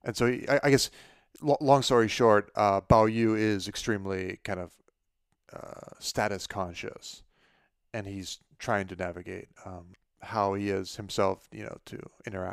and so he, I guess long story short, uh, Bao Yu is extremely kind of uh, status conscious, and he's trying to navigate um, how he is himself, you know, to